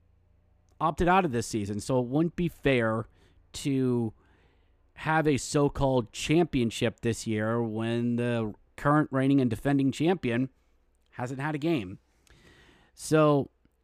Opted out of this season, so it wouldn't be fair to have a so called championship this year when the current reigning and defending champion hasn't had a game. So,